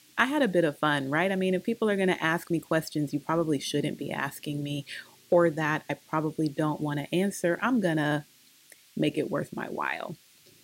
I had a bit of fun, right? I mean, if people are going to ask me questions you probably shouldn't be asking me or that I probably don't want to answer, I'm going to make it worth my while.